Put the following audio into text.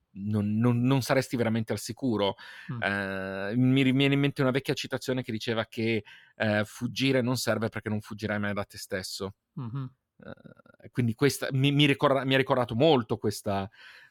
n- n- non, non saresti veramente al sicuro mm-hmm. uh, mi, mi viene in mente una vecchia citazione che diceva che uh, fuggire non serve perché non fuggirai mai da te stesso mm-hmm. uh, quindi questa mi ha ricorda, ricordato molto questa, uh,